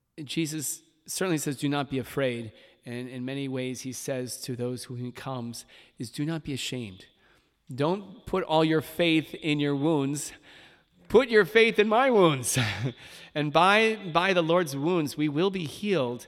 jesus certainly says do not be afraid and in many ways he says to those who he comes is do not be ashamed don't put all your faith in your wounds Put your faith in my wounds. and by, by the Lord's wounds, we will be healed.